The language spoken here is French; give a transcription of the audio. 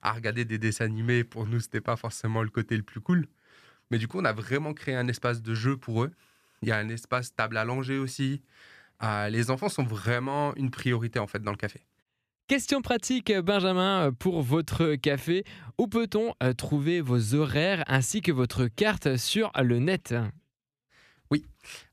à regarder des dessins animés, pour nous, ce n'était pas forcément le côté le plus cool. Mais du coup, on a vraiment créé un espace de jeu pour eux. Il y a un espace table à longer aussi. Euh, les enfants sont vraiment une priorité, en fait, dans le café. Question pratique, Benjamin, pour votre café, où peut-on trouver vos horaires ainsi que votre carte sur le net